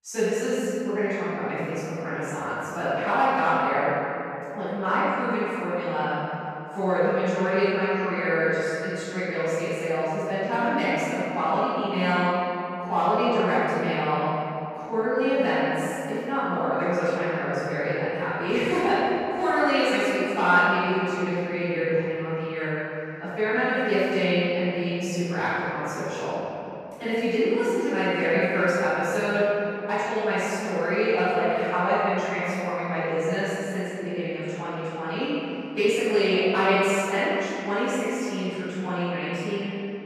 So this is we're going to talk about my Facebook renaissance, but how I got there, like my proven formula for the majority of my career just in straight real estate sales has been to have a mix of quality email, quality direct mail, quarterly events, if not more. There was a time where I was very event happy. quarterly is my sweet spot, maybe even 2 to 3 a year depending on the year, a fair amount of gifting and being super active on social. And if you didn't listen to my very first episode, I told my story of like how I've been transforming my business since the beginning of 2020. Basically, I had spent 2016 through 2019